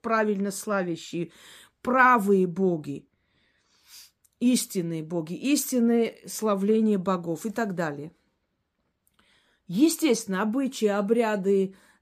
правильно славящие, правые боги. Истинные боги, истинное славление богов и так далее. Естественно, обычаи, обряды,